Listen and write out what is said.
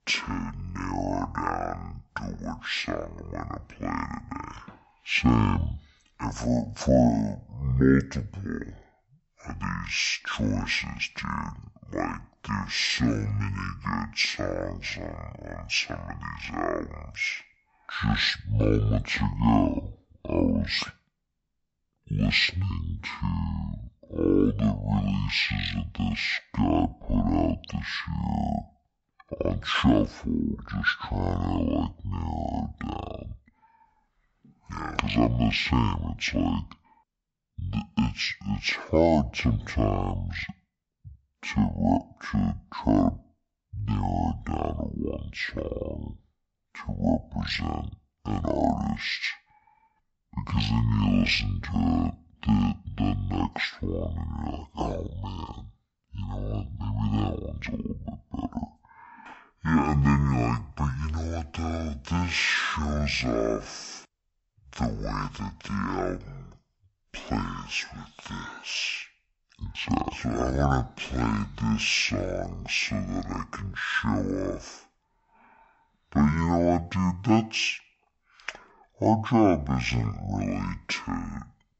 to narrow down to which song i'm going to play today same and for for multiple are these choices dude like there's so many good songs on on some of these albums just moments ago i was listening to all the releases that this guy put out this year on shuffle just trying to like narrow it down yeah because i'm the same it's like it's it's hard sometimes to re- to try to narrow it down to one song to represent an artist because then you listen to it the, the next one and you're like oh man you know what maybe that one's a little bit better yeah and then you're like but you know what though this shows off the way that the album plays with this exactly so i want to play this song so that i can show off but you know what dude that's our job isn't really to